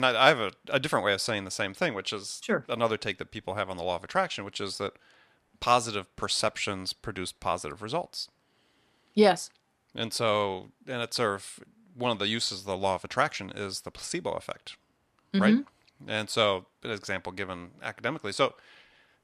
I, I have a, a different way of saying the same thing, which is sure. another take that people have on the law of attraction, which is that positive perceptions produce positive results. Yes. And so, and it's sort of one of the uses of the law of attraction is the placebo effect, mm-hmm. right? And so, an example given academically. So,